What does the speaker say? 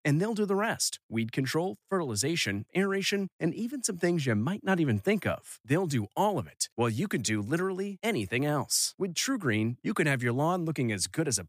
and they'll do the rest: weed control, fertilization, aeration, and even some things you might not even think of. They'll do all of it, while you can do literally anything else. With True Green, you can have your lawn looking as good as a